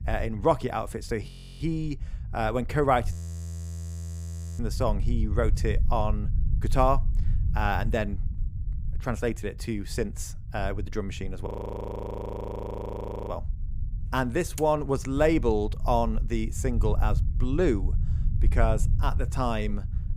uh, in Rocket outfits. So he, uh, when co-writing the song, he wrote it on guitar uh, and then translated it to synths uh, with the drum machine as well. And this one was labelled on the single as Blue. Because at the time...